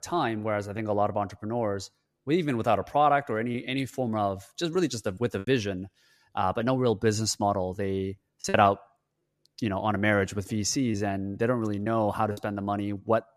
time, whereas I think a lot of entrepreneurs we even without a product or any any form of just really just a, with a vision. Uh, but no real business model, they set out, you know, on a marriage with vcs and they don't really know how to spend the money, what